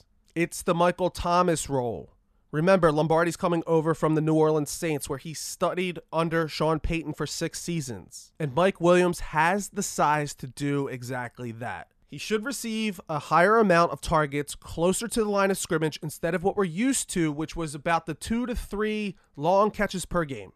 It's the Michael Thomas role. Remember, Lombardi's coming over from the New Orleans Saints, where he studied under Sean Payton for six seasons. And Mike Williams has the size to do exactly that. He should receive a higher amount of targets closer to the line of scrimmage instead of what we're used to, which was about the two to three long catches per game.